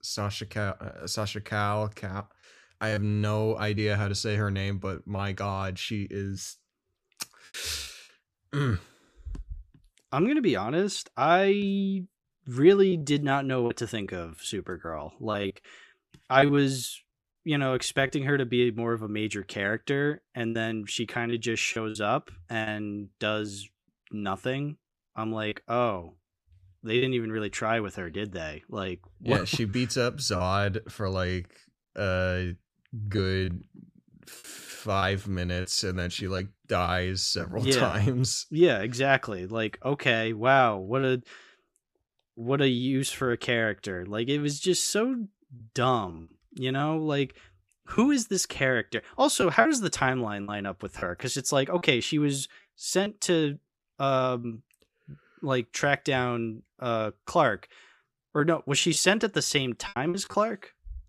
Cow- uh, Sasha Cal. Cow- Cow- I have no idea how to say her name, but my God, she is. I'm gonna be honest. I really did not know what to think of Supergirl. Like, I was. You know, expecting her to be more of a major character and then she kinda just shows up and does nothing. I'm like, oh they didn't even really try with her, did they? Like whoa. Yeah, she beats up Zod for like a good five minutes and then she like dies several yeah. times. Yeah, exactly. Like, okay, wow, what a what a use for a character. Like it was just so dumb you know like who is this character also how does the timeline line up with her cuz it's like okay she was sent to um like track down uh clark or no was she sent at the same time as clark